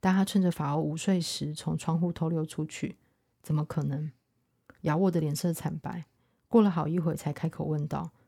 但她趁着法欧午睡时从窗户偷溜出去。怎么可能？雅沃的脸色惨白，过了好一会儿才开口问道